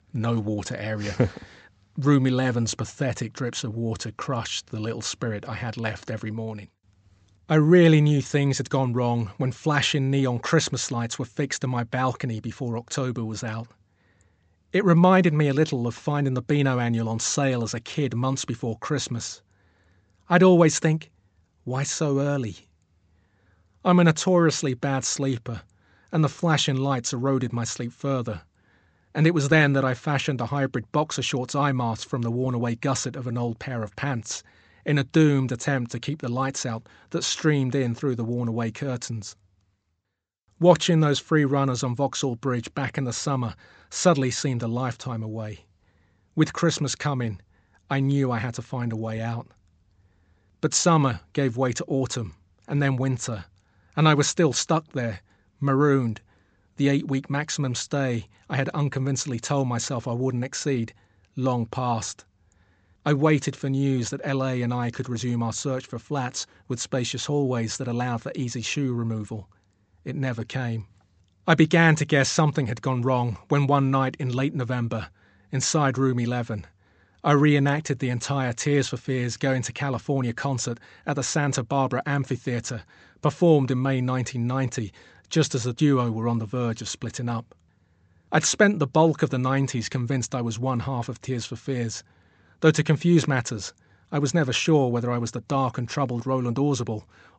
no water area. room 11's pathetic drips of water crushed the little spirit I had left every morning. I really knew things had gone wrong when flashing neon Christmas lights were fixed on my balcony before October was out. It reminded me a little of finding the Beano annual on sale as a kid months before Christmas. I'd always think, why so early? I'm a notoriously bad sleeper. And the flashing lights eroded my sleep further. And it was then that I fashioned a hybrid boxer shorts eye mask from the worn away gusset of an old pair of pants, in a doomed attempt to keep the lights out that streamed in through the worn away curtains. Watching those free runners on Vauxhall Bridge back in the summer suddenly seemed a lifetime away. With Christmas coming, I knew I had to find a way out. But summer gave way to autumn, and then winter, and I was still stuck there marooned the eight-week maximum stay i had unconvincingly told myself i wouldn't exceed long past i waited for news that la and i could resume our search for flats with spacious hallways that allowed for easy shoe removal it never came i began to guess something had gone wrong when one night in late november inside room 11 i reenacted the entire tears for fears going to california concert at the santa barbara amphitheater performed in may 1990 just as the duo were on the verge of splitting up, I'd spent the bulk of the 90s convinced I was one half of Tears for Fears. Though to confuse matters, I was never sure whether I was the dark and troubled Roland Ausable